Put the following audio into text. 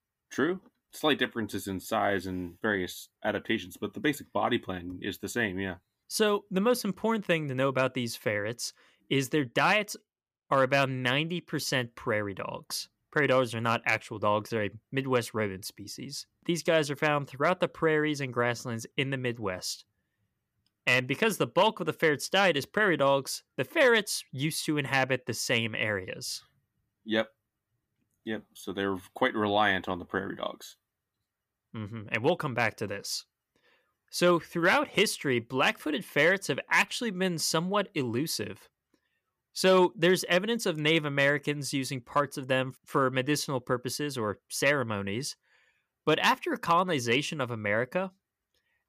True. Slight differences in size and various adaptations, but the basic body plan is the same, yeah. So, the most important thing to know about these ferrets is their diets are about 90% prairie dogs. Prairie dogs are not actual dogs, they're a Midwest rodent species. These guys are found throughout the prairies and grasslands in the Midwest. And because the bulk of the ferrets' diet is prairie dogs, the ferrets used to inhabit the same areas. Yep. Yep. So they're quite reliant on the prairie dogs. hmm And we'll come back to this. So throughout history, black footed ferrets have actually been somewhat elusive. So there's evidence of Native Americans using parts of them for medicinal purposes or ceremonies, but after colonization of America,